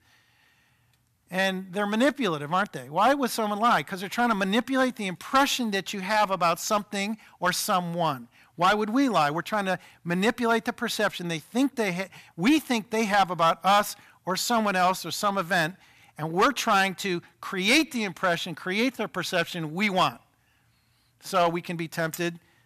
And they're manipulative, aren't they? Why would someone lie? Because they're trying to manipulate the impression that you have about something or someone. Why would we lie? We're trying to manipulate the perception they think they ha- we think they have about us or someone else or some event. And we're trying to create the impression, create the perception we want. So we can be tempted